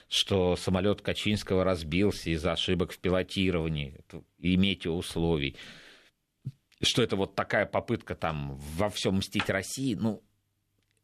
что самолет Качинского разбился из-за ошибок в пилотировании и метеоусловий что это вот такая попытка там во всем мстить России. Ну,